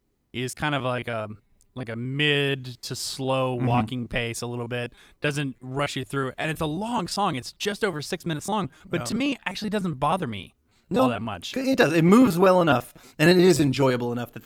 is kind of like a like a mid to slow walking mm-hmm. pace a little bit doesn't rush you through and it's a long song it's just over 6 minutes long but yeah. to me it actually doesn't bother me no, all that much. It does it moves well enough and it is enjoyable enough that